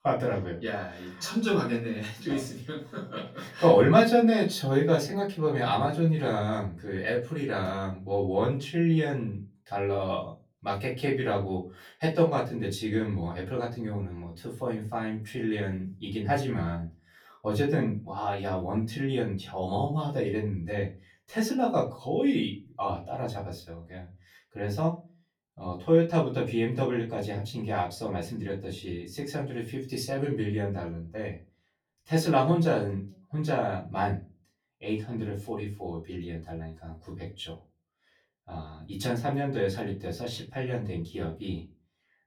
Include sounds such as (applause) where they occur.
(laughs) 야, 천조가겠네 조 있으면. (laughs) 그러니까 얼마 전에 저희가 생각해 보면 아마존이랑 그 애플이랑 뭐1 t r i l 달러 마켓 캡이라고 했던 것 같은데, 지금 뭐, 애플 같은 경우는 뭐, 2.5 trillion 이긴 하지만, 어쨌든, 와, 야, 1 t r i l 어마어마하다 이랬는데, 테슬라가 거의, 아, 따라잡았어요. 그냥 그래서, 어, 토요타부터 BMW까지 합친 게 앞서 말씀드렸듯이, 657 billion 달러인데, 테슬라 혼자, 혼자 만844 billion 달러니까, 900조. 2003년도에 설립돼서 18년 된 기업이